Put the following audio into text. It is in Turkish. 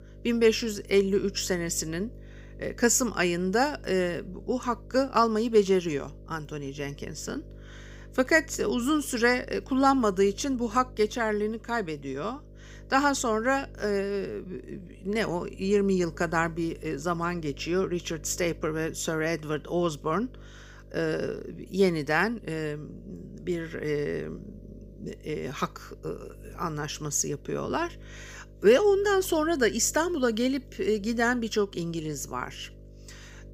1553 senesinin Kasım ayında bu hakkı almayı beceriyor Anthony Jenkins'ın. Fakat uzun süre kullanmadığı için bu hak geçerliliğini kaybediyor. Daha sonra ne o 20 yıl kadar bir zaman geçiyor. Richard Staper ve Sir Edward Osborne Yeniden bir hak anlaşması yapıyorlar ve ondan sonra da İstanbul'a gelip giden birçok İngiliz var.